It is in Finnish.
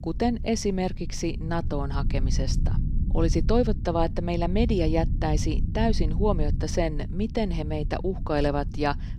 kuten esimerkiksi NATO:n hakemisesta. Olisi toivottavaa, että meillä media jättäisi täysin huomiota sen, miten he meitä uhkailevat ja